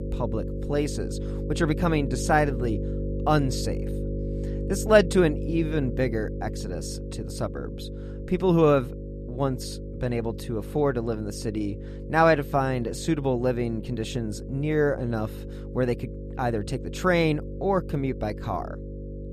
public places, which are becoming decidedly unsafe. This led to an even bigger exodus to the suburbs. People who have once been able to afford to live in the city now had to find suitable living conditions near enough where they could either take the train or commute by car.